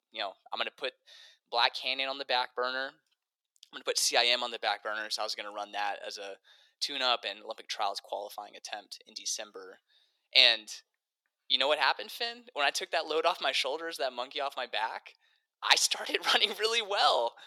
you know, I'm gonna put Black Canyon on the back burner. I'm gonna put CIM on the back burner. So I was gonna run that as a tune up and Olympic trials qualifying attempt in December. And you know what happened, Finn? When I took that load off my shoulders, that monkey off my back, I started running really well